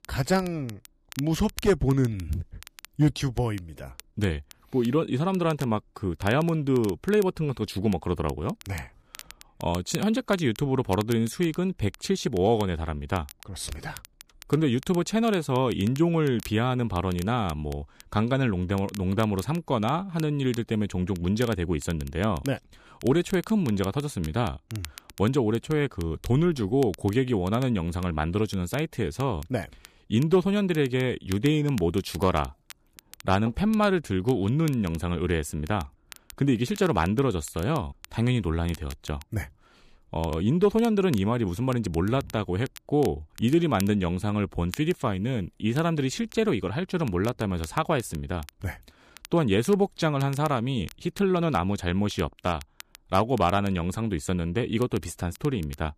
가장 무섭게 보는 유튜버입니다. 네, 뭐 이런 이 사람들한테 막그 다이아몬드 플레이 버튼 같은 거 주고 막 그러더라고요. 네. 어 현재까지 유튜브로 벌어들인 수익은 175억 원에 달합니다. 그렇습니다. 근데 유튜브 채널에서 인종을 비하하는 발언이나 뭐 강간을 농담, 농담으로 삼거나 하는 일들 때문에 종종 문제가 되고 있었는데요. 네. 올해 초에 큰 문제가 터졌습니다. 음. 먼저 올해 초에 그 돈을 주고 고객이 원하는 영상을 만들어주는 사이트에서 네. 인도 소년들에게 유대인은 모두 죽어라 라는 팻말을 들고 웃는 영상을 의뢰했습니다. 근데 이게 실제로 만들어졌어요. 당연히 논란이 되었죠. 네. 어, 인도 소년들은 이 말이 무슨 말인지 몰랐다고 했고, 이들이 만든 영상을 본 퓨디파이는 이 사람들이 실제로 이걸 할 줄은 몰랐다면서 사과했습니다. 네. 또한 예수 복장을 한 사람이 히틀러는 아무 잘못이 없다라고 말하는 영상도 있었는데, 이것도 비슷한 스토리입니다.